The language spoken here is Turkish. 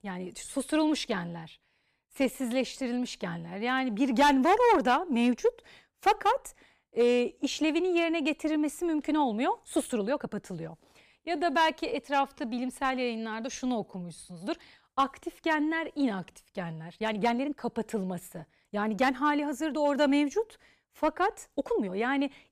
yani susturulmuş genler, sessizleştirilmiş genler. Yani bir gen var orada mevcut fakat ee, işlevini yerine getirilmesi mümkün olmuyor. Susturuluyor, kapatılıyor. Ya da belki etrafta bilimsel yayınlarda şunu okumuşsunuzdur. Aktif genler, inaktif genler. Yani genlerin kapatılması. Yani gen hali hazırda orada mevcut fakat okunmuyor. Yani